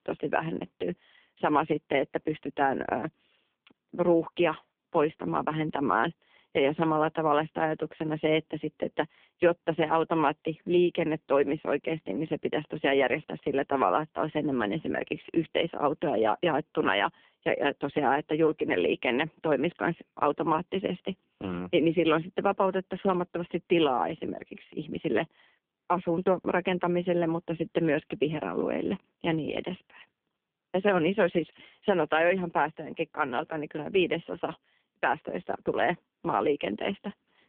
vähennettyä. Sama sitten, että pystytään ruuhkia poistamaan, vähentämään. Ja samalla tavalla sitä ajatuksena se, että sitten, että jotta se automaatti liikenne toimisi oikeasti, niin se pitäisi tosiaan järjestää sillä tavalla, että olisi enemmän esimerkiksi yhteisautoja jaettuna ja, ja, ja tosiaan, että julkinen liikenne toimisi myös automaattisesti. Mm-hmm. Ni, niin silloin sitten vapautettaisiin huomattavasti tilaa esimerkiksi ihmisille asuntorakentamiselle, mutta sitten myöskin viheralueille ja niin edespäin. Ja se on iso siis, sanotaan jo ihan päästöjenkin kannalta, niin kyllä viidesosa päästöistä tulee maaliikenteestä.